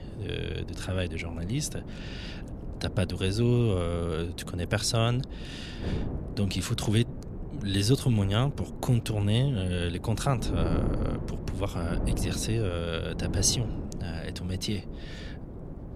de travail de journaliste. Tu n'as pas de réseau, euh, tu connais personne. Donc il faut trouver les autres moyens pour contourner euh, les contraintes, euh, pour pouvoir euh, exercer euh, ta passion euh, et ton métier.